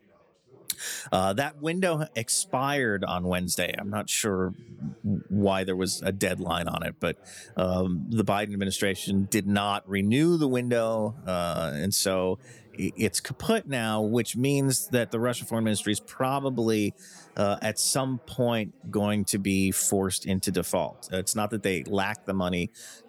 Uh, that window expired on Wednesday. I'm not sure why there was a deadline on it, but um, the Biden administration did not renew the window. Uh, and so it's kaput now, which means that the Russian Foreign Ministry is probably uh, at some point going to be forced into default. It's not that they lack the money